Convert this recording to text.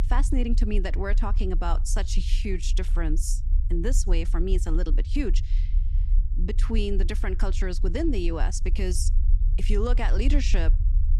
fascinating to me that we're talking about such a huge difference in this way. For me, it's a little bit huge between the different cultures within the US, because if you look at leadership,